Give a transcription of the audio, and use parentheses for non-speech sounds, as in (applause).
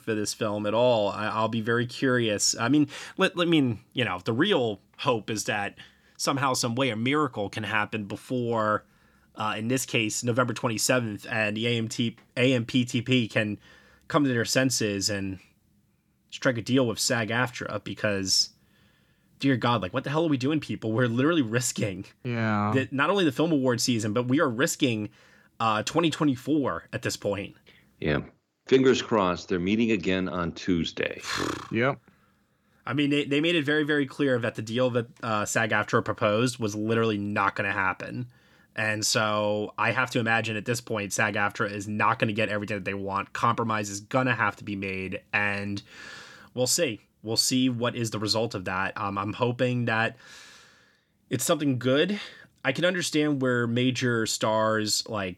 for this film at all. I, I'll be very curious. I mean, let let me, you know. The real hope is that somehow, some way, a miracle can happen before. Uh, in this case, November twenty seventh, and the AMT, AMPTP can come to their senses and strike a deal with SAG-AFTRA because, dear God, like what the hell are we doing, people? We're literally risking, yeah, the, not only the film award season, but we are risking, twenty twenty four at this point. Yeah, fingers crossed. They're meeting again on Tuesday. (sighs) yep. I mean, they, they made it very, very clear that the deal that uh, SAG-AFTRA proposed was literally not going to happen. And so I have to imagine at this point, SAG-AFTRA is not going to get everything that they want. Compromise is going to have to be made, and we'll see. We'll see what is the result of that. Um, I'm hoping that it's something good. I can understand where major stars